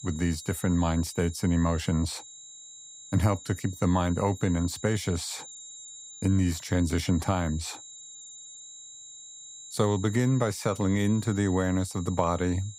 with these different mind states and emotions and help to keep the mind open and spacious. In these transition times, so we'll begin by settling into the awareness of the body,